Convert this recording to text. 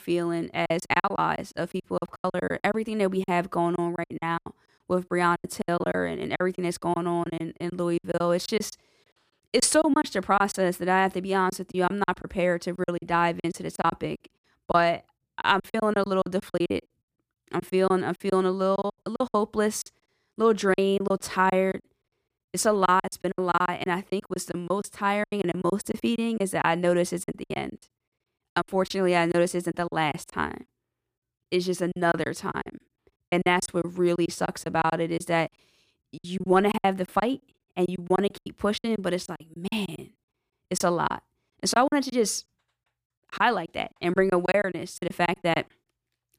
feeling as allies of people of color. Everything that we have going on right now with Breonna Taylor and, and everything that's going on in, in Louisville—it's just—it's so much to process that I have to be honest with you. I'm not prepared to really dive into the topic, but I'm feeling a little deflated. I'm feeling—I'm feeling a little, a little hopeless, a little drained, a little tired. It's a lot. It's been a lot. And I think what's the most tiring and the most defeating is that I notice it isn't the end. Unfortunately, I notice it isn't the last time. It's just another time. And that's what really sucks about it is that you want to have the fight and you want to keep pushing, but it's like, man, it's a lot. And so I wanted to just highlight that and bring awareness to the fact that